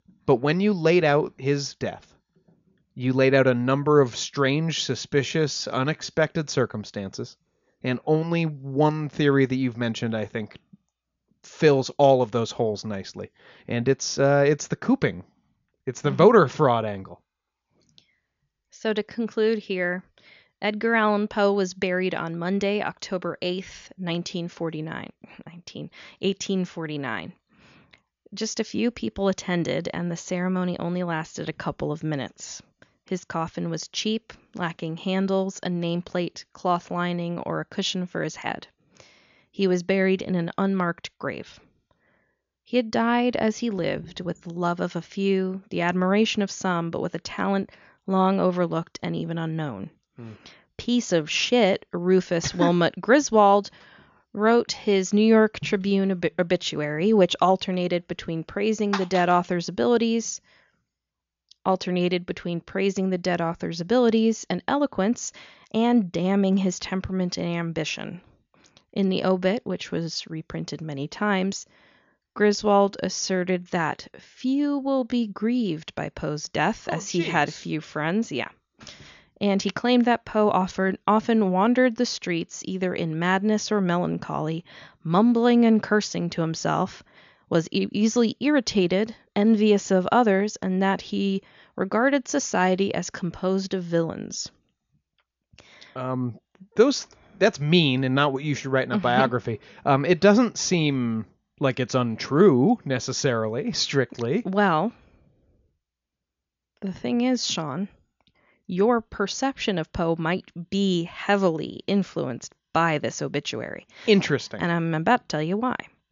but when you laid out his death you laid out a number of strange suspicious unexpected circumstances and only one theory that you've mentioned i think fills all of those holes nicely. And it's uh it's the cooping. It's the voter fraud angle. So to conclude here, Edgar Allan Poe was buried on Monday, October eighth, nineteen forty nine 1849 Just a few people attended and the ceremony only lasted a couple of minutes. His coffin was cheap, lacking handles, a nameplate, cloth lining, or a cushion for his head. He was buried in an unmarked grave. He had died as he lived, with the love of a few, the admiration of some, but with a talent long overlooked and even unknown. Mm. Piece of shit, Rufus Wilmot Griswold, wrote his New York Tribune ob- Obituary, which alternated between praising the dead author's abilities, alternated between praising the dead author's abilities and eloquence, and damning his temperament and ambition in the obit which was reprinted many times griswold asserted that few will be grieved by poe's death oh, as he geez. had few friends yeah. and he claimed that poe often wandered the streets either in madness or melancholy mumbling and cursing to himself was easily irritated envious of others and that he regarded society as composed of villains. um those. Th- that's mean and not what you should write in a biography. um, it doesn't seem like it's untrue, necessarily, strictly. Well, the thing is, Sean, your perception of Poe might be heavily influenced by this obituary. Interesting. And I'm about to tell you why.